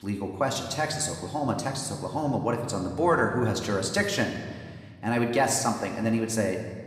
legal question. Texas, Oklahoma, Texas, Oklahoma, what if it's on the border? Who has jurisdiction?" And I would guess something, and then he would say,